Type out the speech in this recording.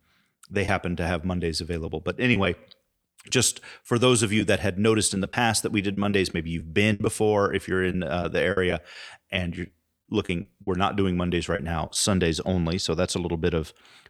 they happened to have Mondays available. But anyway just for those of you that had noticed in the past that we did mondays maybe you've been before if you're in uh, the area and you're looking we're not doing mondays right now sundays only so that's a little bit of